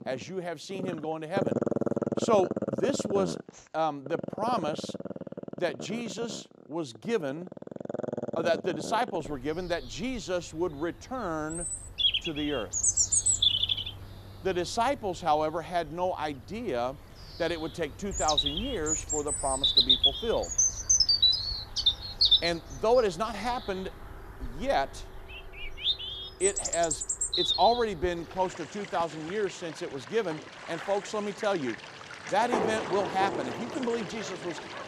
as you have seen him go into heaven. So this was um, the promise that Jesus was given, or that the disciples were given, that Jesus would return to the earth. The disciples, however, had no idea that it would take 2000 years for the promise to be fulfilled. And though it has not happened yet, it has it's already been close to 2000 years since it was given, and folks, let me tell you, that event will happen. If you can believe Jesus was